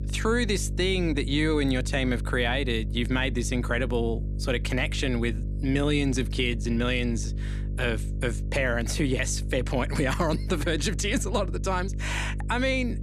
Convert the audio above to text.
through this thing that you and your team have created, you've made this incredible sort of connection with millions of kids and millions of of parents who, yes, fair point, we are on the verge of tears a lot of the times. I mean,